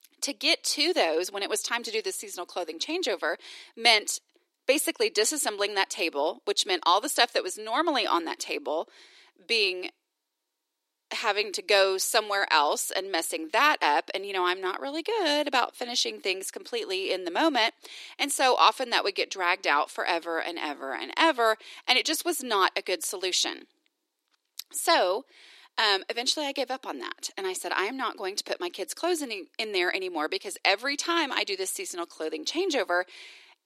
to get to those when it was time to do the seasonal clothing changeover meant. Basically, disassembling that table, which meant all the stuff that was normally on that table being having to go somewhere else and messing that up. And, you know, I'm not really good about finishing things completely in the moment. And so often that would get dragged out forever and ever and ever. And it just was not a good solution. So um, eventually I gave up on that and I said, I am not going to put my kids' clothes in, in there anymore because every time I do this seasonal clothing changeover,